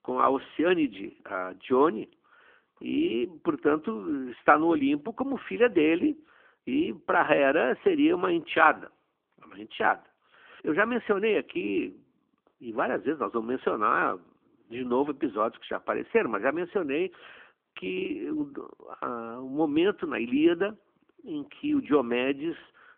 com a Oceânide, a Dione, e, portanto, está no Olimpo como filha dele, e para Hera seria uma enteada. Uma Eu já mencionei aqui, e várias vezes nós vamos mencionar de novo episódios que já apareceram, mas já mencionei que uh, uh, um momento na Ilíada em que o Diomedes,